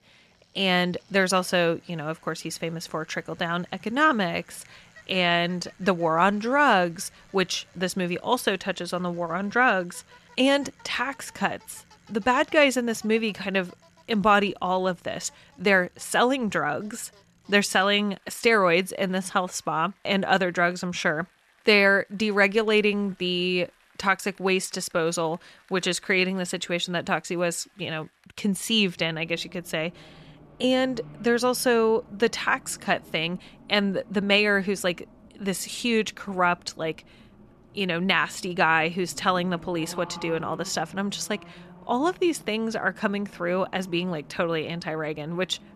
And there's also, you know, of course, he's famous for trickle down economics and the war on drugs, which this movie also touches on the war on drugs and tax cuts. The bad guys in this movie kind of embody all of this. They're selling drugs. They're selling steroids in this health spa and other drugs. I'm sure they're deregulating the toxic waste disposal, which is creating the situation that Toxie was, you know, conceived in. I guess you could say. And there's also the tax cut thing, and the mayor who's like this huge, corrupt, like you know, nasty guy who's telling the police what to do and all this stuff. And I'm just like. All of these things are coming through as being like totally anti Reagan, which